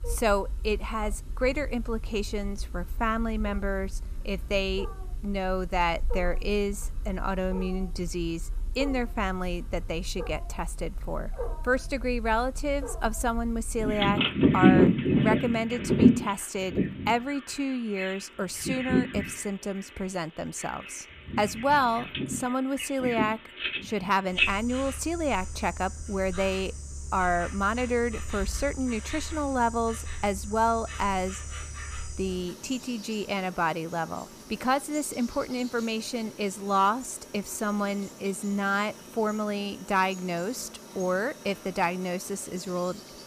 so it has greater implications for family members if they know that there is an autoimmune disease in their family that they should get tested for. First degree relatives of someone with celiac are recommended to be tested every two years or sooner if symptoms present themselves. As well, someone with celiac should have an annual celiac checkup where they are monitored for certain nutritional levels as well as the ttg antibody level because this important information is lost if someone is not formally diagnosed or if the diagnosis is ruled